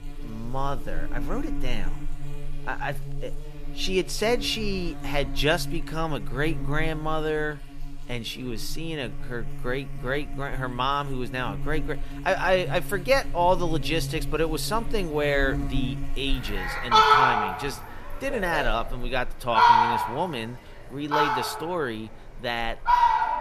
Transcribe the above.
mother. I wrote it down. I, I've, she had said she had just become a great grandmother, and she was seeing a, her great great her mom, who was now a great great. I, I I forget all the logistics, but it was something where the ages and the timing just didn't add up, and we got to talking. And this woman relayed the story that